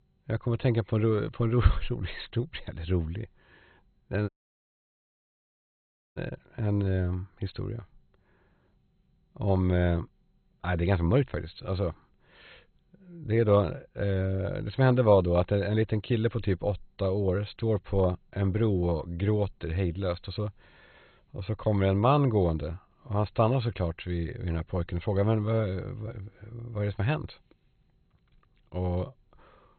Jag kommer att tänka på en, på en ro, rolig historia, eller rolig... En, en historia Om... Nej, det är ganska mörkt faktiskt Alltså det, är då, det som hände var då att en liten kille på typ åtta år står på en bro och gråter hejdlöst. Och så, och så kommer en man gående. och Han stannar såklart vid, vid den här pojken och frågar men vad, vad, vad är det som har hänt. Och,